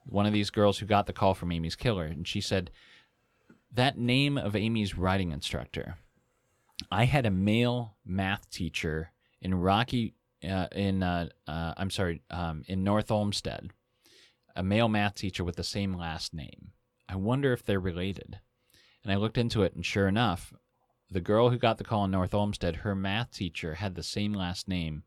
One of these girls who got the call from Amy's killer, and she said, "That name of Amy's writing instructor. I had a male math teacher in Rocky uh, in uh, uh, I'm sorry um, in North Olmsted, a male math teacher with the same last name. I wonder if they're related." And I looked into it, and sure enough, the girl who got the call in North Olmsted, her math teacher had the same last name